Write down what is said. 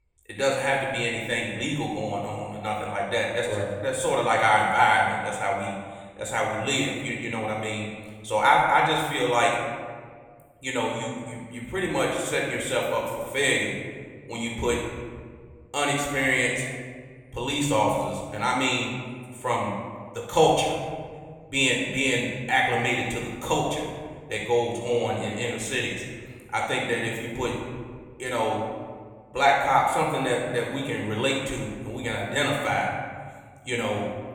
it doesn't have to be anything illegal going on or nothing like that. That's, right. just, that's sort of like our environment. That's how we that's how we live, you, you know what I mean? So I I just feel like, you know, you, you you're pretty much setting yourself up for failure when you put unexperienced police officers and I mean from the culture, being being acclimated to the culture that goes on in inner cities i think that if you put you know black cops something that that we can relate to and we can identify you know